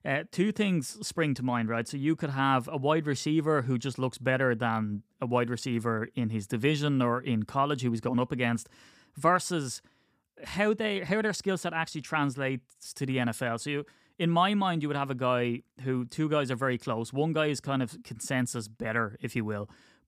Uh, two things spring to mind right so you could have a wide receiver who just looks better than a wide receiver in his division or in college who was going up against versus how they how their skill set actually translates to the nfl so you in my mind, you would have a guy who two guys are very close. One guy is kind of consensus better, if you will,